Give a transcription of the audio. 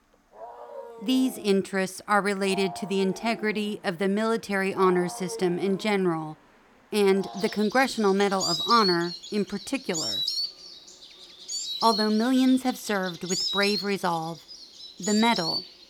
These interests are related to the integrity of the military honor system in general, and the Congressional Medal of Honor in particular. Although millions have served with brave resolve, the Medal,